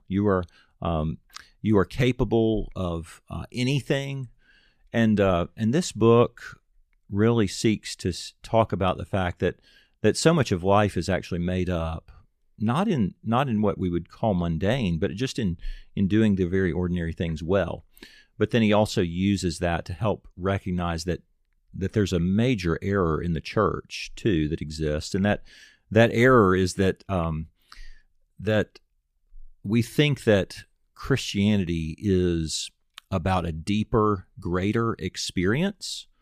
you are um, you are capable of uh, anything, and uh, and this book really seeks to s- talk about the fact that, that so much of life is actually made up not in not in what we would call mundane, but just in, in doing the very ordinary things well. But then he also uses that to help recognize that that there is a major error in the church too that exists, and that that error is that um, that we think that. Christianity is about a deeper greater experience